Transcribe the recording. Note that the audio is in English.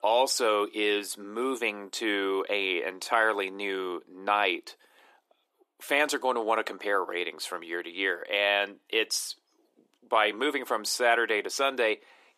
also is moving to an entirely new night, fans are going to want to compare ratings from year to year. And it's by moving from Saturday to Sunday,